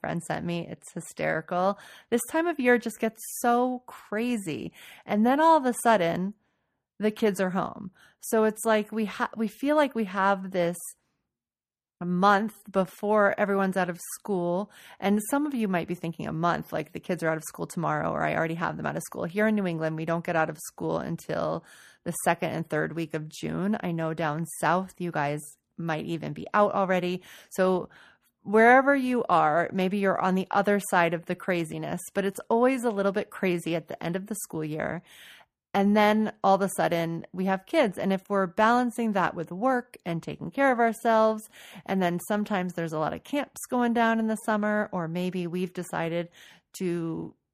sent me. It's hysterical. This time of year just gets so crazy and then all of a sudden the kids are home. So it's like we ha- we feel like we have this Month before everyone's out of school, and some of you might be thinking a month like the kids are out of school tomorrow, or I already have them out of school here in New England. We don't get out of school until the second and third week of June. I know down south you guys might even be out already, so wherever you are, maybe you're on the other side of the craziness, but it's always a little bit crazy at the end of the school year. And then all of a sudden we have kids. And if we're balancing that with work and taking care of ourselves, and then sometimes there's a lot of camps going down in the summer, or maybe we've decided to